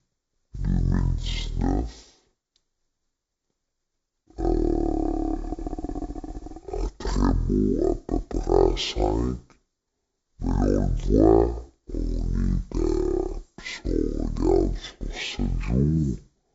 2019, euh, à très bas, à peu près à 5. Mais là, on le voit, on est à... Puis si on regarde sur 7 jours,